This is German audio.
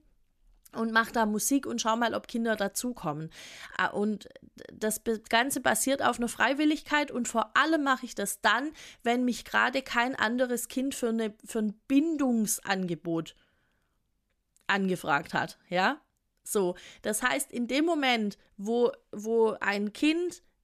Und mach da Musik und schau mal, ob Kinder dazukommen. Und das Ganze basiert auf einer Freiwilligkeit und vor allem mache ich das dann, wenn mich gerade kein anderes Kind für, eine, für ein Bindungsangebot angefragt hat. Ja, so. Das heißt, in dem Moment, wo, wo ein Kind